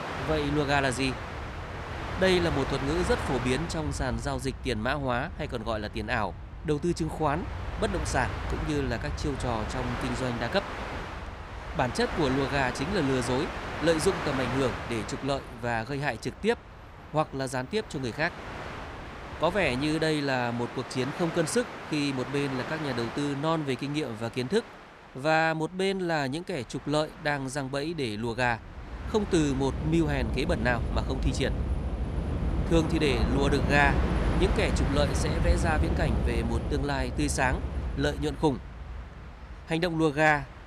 Vậy lùa gà là gì? Đây là một thuật ngữ rất phổ biến trong sàn giao dịch tiền mã hóa hay còn gọi là tiền ảo, đầu tư chứng khoán bất động sản cũng như là các chiêu trò trong kinh doanh đa cấp. Bản chất của lùa gà chính là lừa dối, lợi dụng tầm ảnh hưởng để trục lợi và gây hại trực tiếp hoặc là gián tiếp cho người khác. Có vẻ như đây là một cuộc chiến không cân sức khi một bên là các nhà đầu tư non về kinh nghiệm và kiến thức và một bên là những kẻ trục lợi đang răng bẫy để lùa gà, không từ một mưu hèn kế bẩn nào mà không thi triển. Thường thì để lùa được gà, những kẻ trục lợi sẽ vẽ ra viễn cảnh về một tương lai tươi sáng, lợi nhuận khủng. Hành động lùa gà